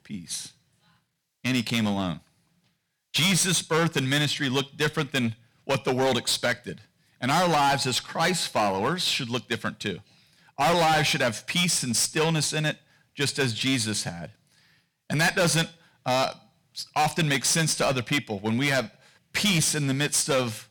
peace and he came alone jesus' birth and ministry looked different than what the world expected and our lives as christ's followers should look different too our lives should have peace and stillness in it just as jesus had and that doesn't uh, often make sense to other people when we have Peace in the midst of